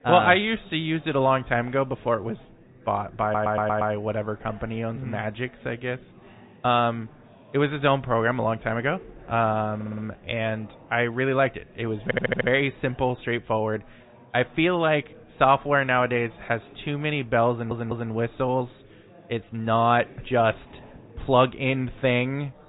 uh, i used to use it a long time ago before it was bought by whatever company owns Magics, mm. i guess um, it was his own program a long time ago um, and i really liked it it was very simple straightforward i feel like software nowadays has too many bells and whistles it's not just plug-in thing